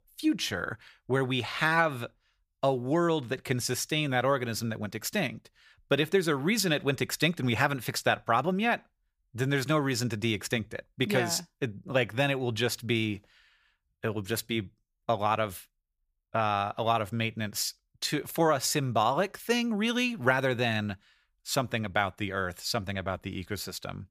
future where we have a world that can sustain that organism that went extinct. But if there's a reason it went extinct and we haven't fixed that problem yet, then there's no reason to de-extinct it because, yeah. it, like, then it will just be it will just be a lot of uh, a lot of maintenance to for a symbolic thing, really, rather than. Something about the Earth, something about the ecosystem,